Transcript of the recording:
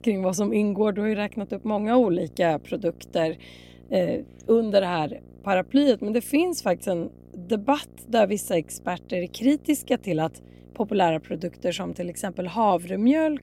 kring vad som ingår. Du har ju räknat upp många olika produkter under det här paraplyet. Men det finns faktiskt en debatt där vissa experter är kritiska till att populära produkter som till exempel